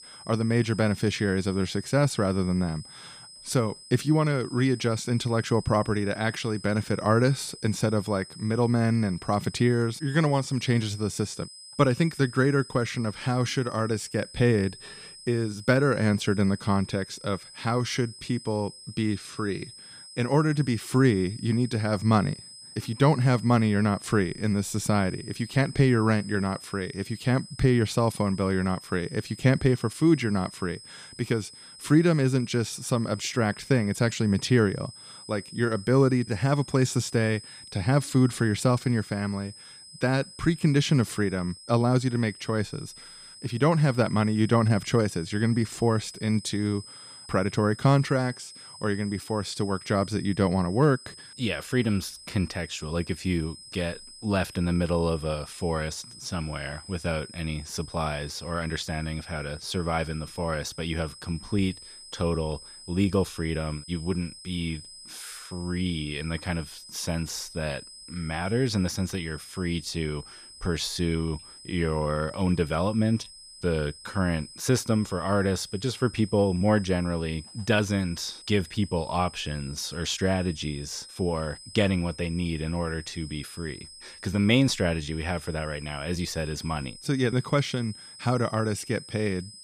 are the major beneficiaries of their success rather than them. So, if you want to readjust intellectual property to actually benefit artists instead of like middlemen and profiteers, you're going to want some changes to the system. But I think the greater question of how should artists get paid is better answered in the context of how should people be free? In order to be free, you need to have money. If you don't have money, you're not free in this society. If you can't pay your rent, you're not free. If you can't pay your cell phone bill, you're not free. If you can't pay for food, you're not free. Because freedom isn't just some abstract thing, it's actually material. Like your ability to have a place to stay, to have food for yourself and your family. That precondition of freedom allows you to make choices. If you don't have that money, you don't have choices. You're going to be forced into predatory contracts or you're going to be forced to work jobs that you don't want to work. Yeah, freedom's contextual. Like if you get left in the middle of a forest somewhere without any supplies or understanding of how to survive in the forest, but you have complete, total legal freedom, you wouldn't be free in the kind of sense that. Matters in the sense that you're free to pursue your own development. The current system for artists, but just for people more generally, doesn't give people options or strategies for getting what they need in order to be free. Because the main strategy we have for that right now, as you said, is money. So, yeah, the question, how do artists get paid?